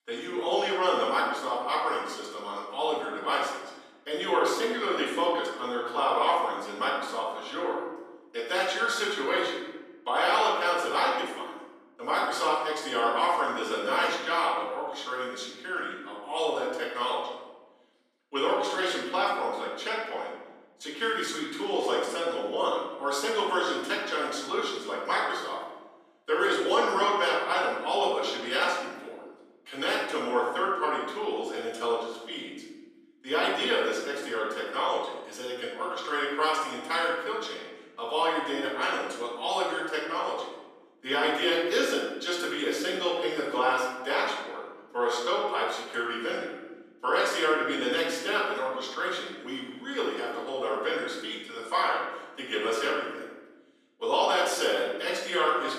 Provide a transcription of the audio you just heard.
that you only run the Microsoft operating system on all of your devices, and you are singularly focused on their cloud offerings in Microsoft Azure. If that's your situation, by all accounts that I could find, the Microsoft XDR offering does a nice job of orchestrating the security of all of that technology. With orchestration platforms like Checkpoint, security suite tools like Sentinel 1, or single version tech giant solutions like Microsoft, there is one roadmap item all of us should be asking for connect to more third party tools and intelligence feeds. The idea of this XDR technology is that it can orchestrate across the entire kill chain of all your data islands with all of your technology. The idea isn't just to be a single pane of glass dashboard for a stovepipe security vendor. For XDR to be the next step in orchestration, we really have to hold our vendors' feet to the fire to give us everything. With all that said, XDR is